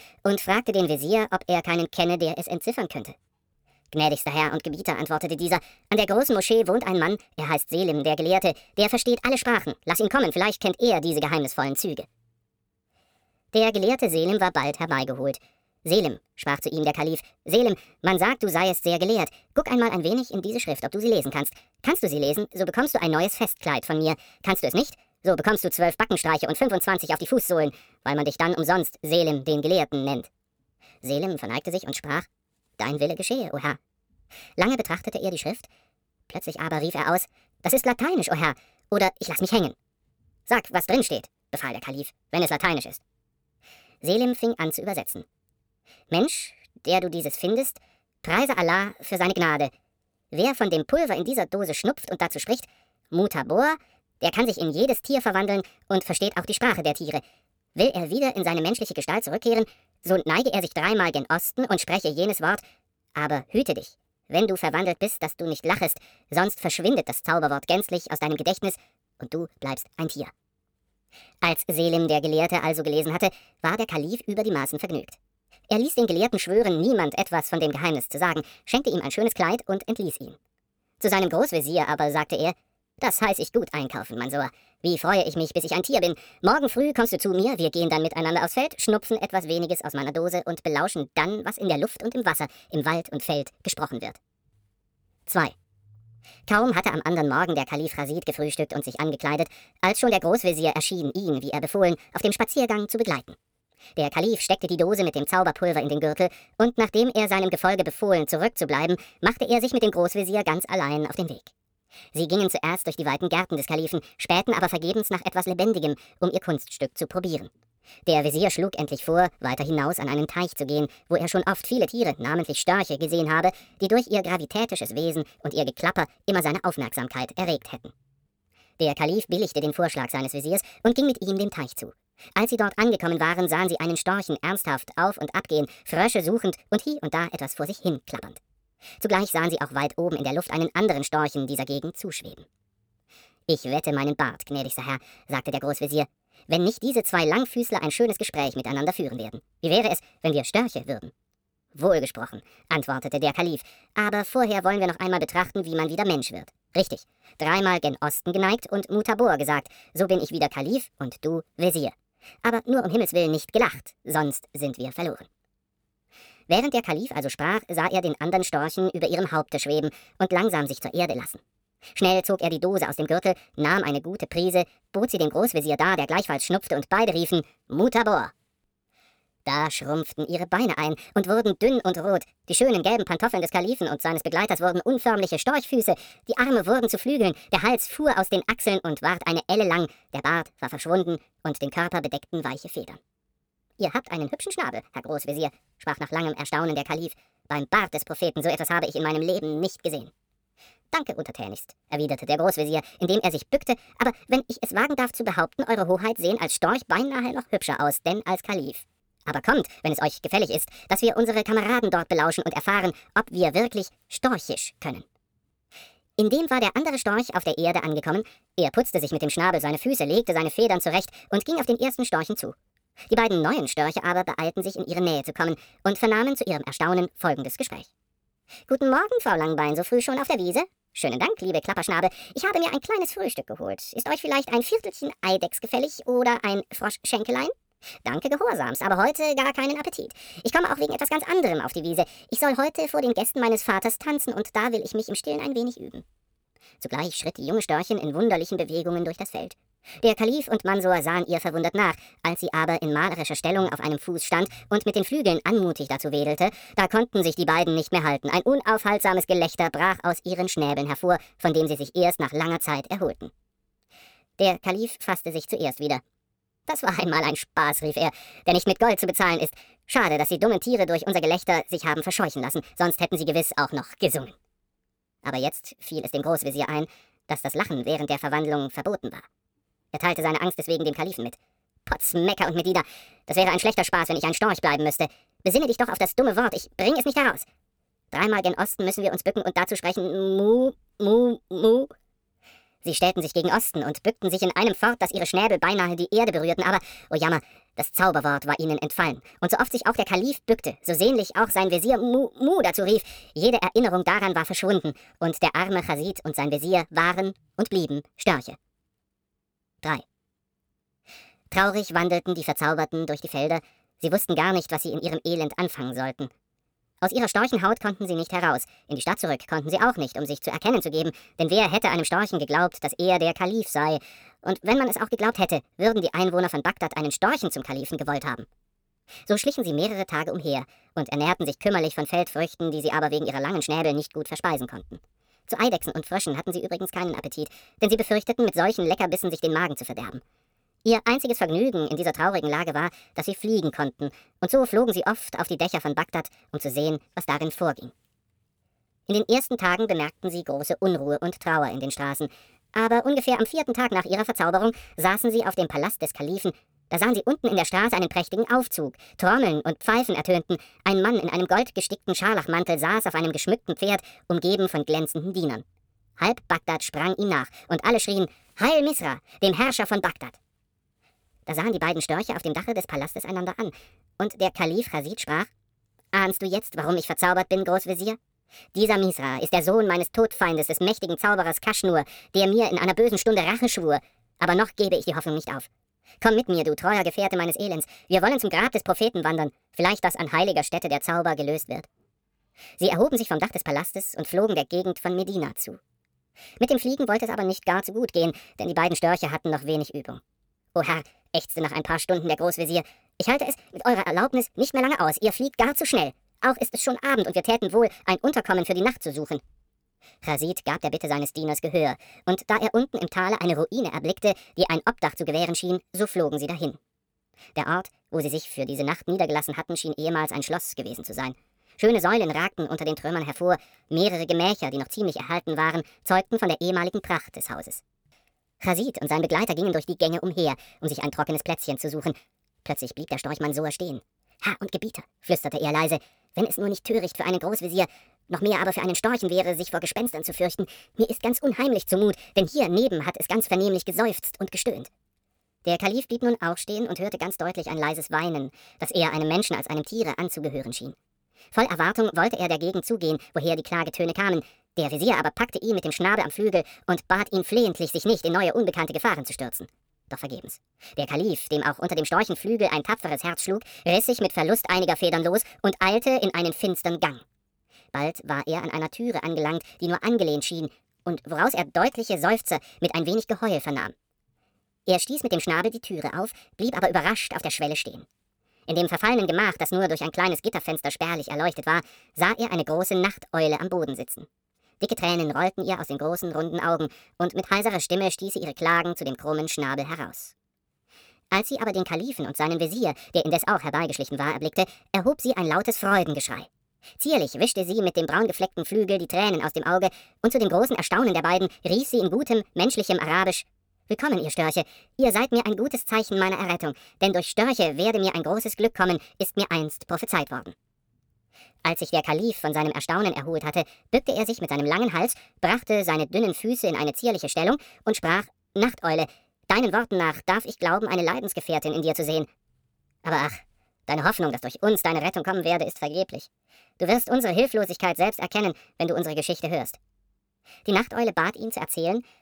und fragte den Wesir, ob er keinen kenne, der es entziffern könnte. Gnädigster Herr und Gebieter, antwortete dieser, an der großen Moschee wohnt ein Mann, er heißt Selim der Gelehrte, der versteht alle Sprachen. Lass ihn kommen, vielleicht kennt er diese geheimnisvollen Züge. Der gelehrte Selim war bald herbeigeholt. Selim, sprach zu ihm der Kalif, Selim, man sagt, du seiest sehr gelehrt. Guck einmal ein wenig in diese Schrift, ob du sie lesen kannst. Kannst du sie lesen? So bekommst du ein neues Festkleid von mir. Kannst du es nicht? So bekommst du zwölf Backenstreiche und fünfundzwanzig auf die Fußsohlen. Weil man dich dann umsonst Selim den Gelehrten nennt. Selim verneigte sich und sprach: Dein Wille geschehe, O oh Herr. Lange betrachtete er die Schrift, plötzlich aber rief er aus: Das ist lateinisch, O oh Herr, oder ich laß mich hängen. Sag, was drin steht, befahl der Kalif, wenn es lateinisch ist. Selim fing an zu übersetzen: Mensch, der du dieses findest, Preise Allah für seine Gnade! Wer von dem Pulver in dieser Dose schnupft und dazu spricht, Mutabor, der kann sich in jedes Tier verwandeln und versteht auch die Sprache der Tiere. Will er wieder in seine menschliche Gestalt zurückkehren, so neige er sich dreimal gen Osten und spreche jenes Wort, aber hüte dich, wenn du verwandelt bist, dass du nicht lachest. Sonst verschwindet das Zauberwort gänzlich aus deinem Gedächtnis und du bleibst ein Tier. Als Selim der Gelehrte also gelesen hatte, war der Kalif über die Maßen vergnügt. Er ließ den Gelehrten schwören, niemand etwas von dem Geheimnis zu sagen, schenkte ihm ein schönes Kleid und entließ ihn. Zu seinem Großvezier aber sagte er: Das heiß ich gut einkaufen, Mansor. Wie freue ich mich, bis ich ein Tier bin! Morgen früh kommst du zu mir, wir gehen dann miteinander aufs Feld, schnupfen etwas Weniges aus meiner Dose und belauschen dann, was in der Luft und im Wasser, im Wald und Feld gesprochen wird. 2. Kaum hatte am anderen Morgen der Kalif Rasid gefrühstückt und sich angekleidet, als schon der Großvezier erschien, ihn, wie er befohlen, auf dem Spaziergang zu begleiten. Der Kalif steckte die Dose mit dem Zauberpulver in den Gürtel, und nachdem er seinem Gefolge befohlen, zurückzubleiben, machte er sich mit dem Großvezier ganz allein auf den Weg. Sie gingen zuerst durch die weiten Gärten des Kalifen, spähten aber vergebens nach etwas Lebendigem, um ihr Kunststück zu probieren. Der Vezier schlug endlich vor, weiter hinaus an einen Teich zu gehen, wo er schon oft viele Tiere, namentlich Störche, gesehen habe, die durch ihr gravitätisches Wesen und ihr Geklapper immer seine Aufmerksamkeit erregt hätten. Der Kalif billigte den Vorschlag seines veziers und ging mit ihm dem Teich zu. Als sie dort angekommen waren, sahen sie einen Storchen ernsthaft auf und abgehen, Frösche suchend und hie und da etwas vor sich hin klappernd. Zugleich sahen sie auch weit oben in der Luft einen anderen Storchen dieser Gegend zuschweben. Ich wette meinen Bart, gnädigster Herr, sagte der Großvezier, wenn nicht diese zwei Langfüßler ein schönes Gespräch miteinander führen werden. Wie wäre es, wenn wir Störche würden? Wohlgesprochen, antwortete der Kalif, aber vorher wollen wir noch einmal betrachten, wie man wieder Mensch wird. Richtig, dreimal gen Osten geneigt und Mutabor gesagt, so bin ich wieder Kalif und du vezier aber nur um Himmels willen nicht gelacht, sonst sind wir verloren. Während der Kalif also sprach, sah er den andern Storchen über ihrem Haupte schweben und langsam sich zur Erde lassen. Schnell zog er die Dose aus dem Gürtel, nahm eine gute Prise, bot sie dem Großvezier da, der gleichfalls schnupfte, und beide riefen Mutabor. Da schrumpften ihre Beine ein und wurden dünn und rot, die schönen gelben Pantoffeln des Kalifen und seines Begleiters wurden unförmliche Storchfüße, die Arme wurden zu Flügeln, der Hals fuhr aus den Achseln und ward eine Elle lang, der Bart war verschwunden und den Körper bedeckten weiche Federn. Ihr habt einen hübschen Schnabel, Herr Großvezier, sprach nach langem Erstaunen der Kalif, beim Bart des Propheten so etwas habe ich in meinem Leben nicht gesehen. Danke, untertänigst, erwiderte der Großvezier, indem er sich bückte, aber wenn ich es wagen darf zu behaupten, Eure Hoheit sehen als Storch beinahe noch hübscher aus, denn als Kalif. Aber kommt, wenn es Euch gefällig ist, dass wir unsere Kameraden dort belauschen und erfahren, ob wir wirklich storchisch können. Indem war der andere Storch auf der Erde angekommen, er putzte sich mit dem Schnabel seine Füße, legte seine Federn zurecht und ging auf den ersten Storchen zu. Die beiden neuen Störche aber beeilten sich, in ihre Nähe zu kommen und vernahmen zu ihrem Erstaunen folgendes Gespräch: Guten Morgen, Frau Langbein, so früh schon auf der Wiese? Schönen Dank, liebe Klapperschnabe. ich habe mir ein kleines Frühstück geholt. Ist euch vielleicht ein Viertelchen Eidechs gefällig oder ein Froschschenkelein? Danke gehorsamst, aber heute gar keinen Appetit. Ich komme auch wegen etwas ganz anderem auf die Wiese. Ich soll heute vor den Gästen meines Vaters tanzen und da will ich mich im Stillen ein wenig üben. Zugleich schritt die junge Störchen in wunderlichen Bewegungen durch das Feld. Der Kalif und Mansor sahen ihr verwundert nach. Als sie aber in malerischer Stellung auf einem Fuß stand und mit den Flügeln anmutig dazu wedelte, da konnten sich die beiden nicht mehr halten. Ein unaufhaltsames Gelächter brach aus ihren Schnäbeln hervor, von dem sie sich erst nach langer Zeit erholten. Der Kalif faßte sich zuerst wieder. Das war einmal ein Spaß, rief er, der nicht mit Gold zu bezahlen ist. Schade, dass die dummen Tiere durch unser Gelächter sich haben verscheuchen lassen, sonst hätten sie gewiss auch noch gesungen. Aber jetzt fiel es dem Großvezier ein, dass das Lachen während der Verwandlung verboten war. Er teilte seine Angst deswegen dem Kalifen mit. Potzmecker und Medina, das wäre ein schlechter Spaß, wenn ich ein Storch bleiben müsste. Besinne dich doch auf das dumme Wort, ich bring es nicht heraus. Dreimal gen Osten müssen wir uns bücken und dazu sprechen, Mu, Mu, Mu. Sie stellten sich gegen Osten und bückten sich in einem Fort, dass ihre Schnäbel beinahe die Erde berührten, aber, o oh Jammer, das Zauberwort war ihnen entfallen. Und so oft sich auch der Kalif bückte, so sehnlich auch sein Wesir Mu, Mu dazu rief, jede Erinnerung daran war verschwunden, und der arme Chasid und sein Wesir waren, und blieben Störche. 3. Traurig wandelten die Verzauberten durch die Felder, sie wußten gar nicht, was sie in ihrem Elend anfangen sollten. Aus ihrer Storchenhaut konnten sie nicht heraus, in die Stadt zurück konnten sie auch nicht, um sich zu erkennen zu geben, denn wer hätte einem Storchen geglaubt, daß er der Kalif sei, und wenn man es auch geglaubt hätte, würden die Einwohner von Bagdad einen Storchen zum Kalifen gewollt haben. So schlichen sie mehrere Tage umher und ernährten sich kümmerlich von Feldfrüchten, die sie aber wegen ihrer langen Schnäbel nicht gut verspeisen konnten. Zu Eidechsen und Fröschen hatten sie übrigens keinen Appetit, denn sie befürchteten, mit solchen Leckerbissen sich den Magen zu verderben. Ihr einziges Vergnügen in dieser traurigen Lage war, dass sie fliegen konnten, und so flogen sie oft auf die Dächer von Bagdad, um zu sehen, was darin vorging. In den ersten Tagen bemerkten sie große Unruhe und Trauer in den Straßen. Aber ungefähr am vierten Tag nach ihrer Verzauberung saßen sie auf dem Palast des Kalifen, da sahen sie unten in der Straße einen prächtigen Aufzug, Trommeln und Pfeifen ertönten, ein Mann in einem goldgestickten Scharlachmantel saß auf einem geschmückten Pferd. Umgeben von glänzenden Dienern. Halb Bagdad sprang ihm nach, und alle schrien, Heil Misra, dem Herrscher von Bagdad! Da sahen die beiden Störche auf dem Dache des Palastes einander an, und der Kalif Hasid sprach, Ahnst du jetzt, warum ich verzaubert bin, Großvezier? Dieser Misra ist der Sohn meines Todfeindes, des mächtigen Zauberers Kaschnur, der mir in einer bösen Stunde Rache schwur, aber noch gebe ich die Hoffnung nicht auf. Komm mit mir, du treuer Gefährte meines Elends, wir wollen zum Grab des Propheten wandern, vielleicht dass an heiliger Stätte der Zauber gelöst wird. Sie erhoben sich vom Dach des Palastes und flogen der Gegend von Medina zu. Mit dem Fliegen wollte es aber nicht gar zu gut gehen, denn die beiden Störche hatten noch wenig Übung. O Herr, ächzte nach ein paar Stunden der Großvezier, ich halte es, mit Eurer Erlaubnis, nicht mehr lange aus, Ihr fliegt gar zu schnell. Auch ist es schon Abend, und wir täten wohl ein Unterkommen für die Nacht zu suchen. Chasid gab der Bitte seines Dieners Gehör, und da er unten im Tale eine Ruine erblickte, die ein Obdach zu gewähren schien, so flogen sie dahin. Der Ort, wo sie sich für diese Nacht niedergelassen hatten, schien ehemals ein Schloss gewesen zu sein, Schöne Säulen ragten unter den Trümmern hervor, mehrere Gemächer, die noch ziemlich erhalten waren, zeugten von der ehemaligen Pracht des Hauses. Chasid und sein Begleiter gingen durch die Gänge umher, um sich ein trockenes Plätzchen zu suchen. Plötzlich blieb der Storchmann so stehen. Herr und Gebieter, flüsterte er leise, wenn es nur nicht töricht für einen Großvezier, noch mehr aber für einen Storchen wäre, sich vor Gespenstern zu fürchten, mir ist ganz unheimlich zumut, denn hier neben hat es ganz vernehmlich geseufzt und gestöhnt. Der Kalif blieb nun auch stehen und hörte ganz deutlich ein leises Weinen, das eher einem Menschen als einem Tiere anzugehören schien. Voll Erwartung wollte er der Gegend zugehen, woher die Klagetöne kamen, der vezier aber packte ihn mit dem Schnabel am Flügel und bat ihn flehentlich, sich nicht in neue, unbekannte Gefahren zu stürzen. Doch vergebens. Der Kalif, dem auch unter dem Storchenflügel ein tapferes Herz schlug, riss sich mit Verlust einiger Federn los und eilte in einen finstern Gang. Bald war er an einer Türe angelangt, die nur angelehnt schien, und woraus er deutliche Seufzer mit ein wenig Geheul vernahm. Er stieß mit dem Schnabel die Türe auf, blieb aber überrascht auf der Schwelle stehen. In dem verfallenen Gemach, das nur durch ein kleines Gitterfenster spärlich erleuchtet war, sah er eine große Nachteule am Boden sitzen. Dicke Tränen rollten ihr aus den großen runden Augen und mit heiserer Stimme stieß sie ihre Klagen zu dem krummen Schnabel heraus. Als sie aber den Kalifen und seinen Wesir, der indes auch herbeigeschlichen war, erblickte, erhob sie ein lautes Freudengeschrei. Zierlich wischte sie mit dem braun gefleckten Flügel die Tränen aus dem Auge und zu dem großen Erstaunen der beiden rief sie in gutem menschlichem arabisch: "Willkommen, ihr Störche! Ihr seid mir ein gutes Zeichen meiner Errettung, denn durch Störche werde mir ein großes Glück kommen, ist mir einst prophezeit worden." Als sich der Kalif von seinem Erstaunen erholt hatte, bückte er sich mit seinem langen Hals brachte seine dünnen Füße in eine zierliche Stellung und sprach Nachteule, deinen Worten nach darf ich glauben, eine Leidensgefährtin in dir zu sehen. Aber ach, deine Hoffnung, dass durch uns deine Rettung kommen werde, ist vergeblich. Du wirst unsere Hilflosigkeit selbst erkennen, wenn du unsere Geschichte hörst. Die Nachteule bat ihn zu erzählen,